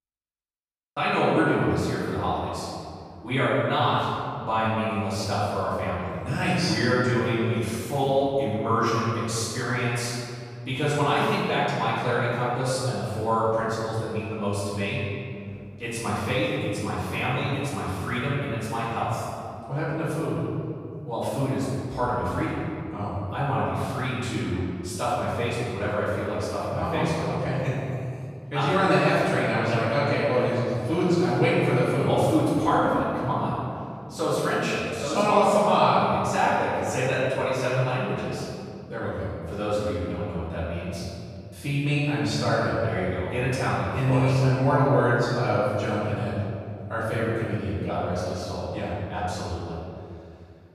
I know what we're doing this year for the holidays. We are not buying meaningless stuff for our family. Nice. We are doing a full immersion experience. Because when I think back to my Clarity Compass and the four principles that mean the most to me, it's my faith, it's my family, it's my freedom, and it's my health. What happened to food? Well, food is part of my freedom. Oh, I want to be free to stuff my face with whatever I feel like stuffing oh, my face with. Okay, because you were on the F train, I was like, okay, well, there's the foods. I'm waiting for the food. Well, food's part of it. Come on. So is friendship. So is Sono also, Exactly. I could say that in 27 languages there we go for those of you who don't know what that means feed me i'm starving there you go in italian of in course. the immortal words of john panett our favorite comedian god rest his soul yeah absolutely